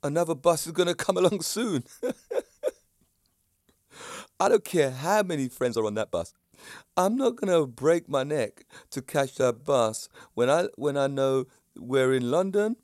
another bus is gonna come along soon. I don't care how many friends are on that bus. I'm not gonna break my neck to catch that bus when I when I know we're in London